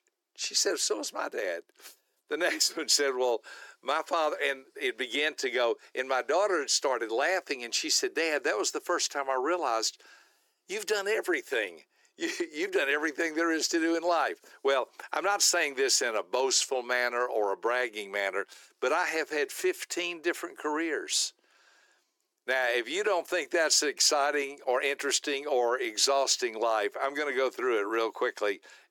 She said, So is my dad. The next one said, Well, my father, and it began to go, and my daughter started laughing and she said, Dad, that was the first time I realized you've done everything. You, you've done everything there is to do in life. Well, I'm not saying this in a boastful manner or a bragging manner, but I have had 15 different careers. Now, if you don't think that's exciting or interesting or exhausting life, I'm going to go through it real quickly.